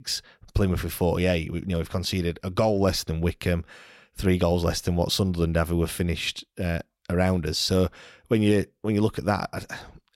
Plymouth with forty eight. You know we've conceded a goal less than Wickham, three goals less than what Sunderland ever have, were have finished uh, around us. So when you when you look at that,